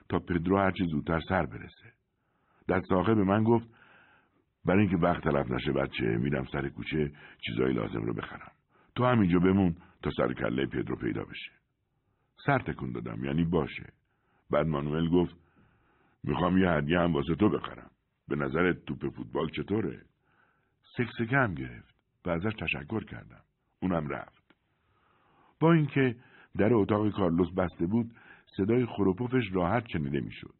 تا پدرو هرچه زودتر سر برسه دست به من گفت برای اینکه وقت تلف نشه بچه میرم سر کوچه چیزهای لازم رو بخرم تو هم اینجا بمون تا سر کله پدرو پیدا بشه سر تکون دادم یعنی باشه بعد مانوئل گفت میخوام یه هدیه هم واسه تو بخرم به نظرت توپ فوتبال چطوره؟ سکس کم گرفت و ازش تشکر کردم اونم رفت با اینکه در اتاق کارلوس بسته بود صدای خروپوفش راحت چنده میشد